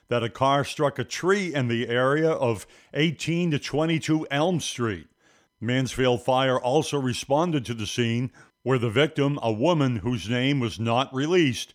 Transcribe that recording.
that a car struck a tree in the area of 18 to 22 Elm Street. Mansfield Fire also responded to the scene where the victim, a woman whose name was not released,